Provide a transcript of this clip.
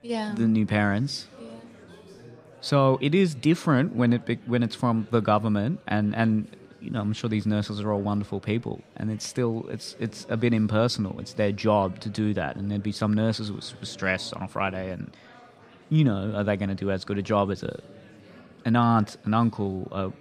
the new parents. Yeah. So it is different when it when it's from the government, and, and you know I'm sure these nurses are all wonderful people, and it's still it's it's a bit impersonal. It's their job to do that, and there'd be some nurses who were super stressed on a Friday and. You know, are they going to do as good a job as a an aunt, an uncle, a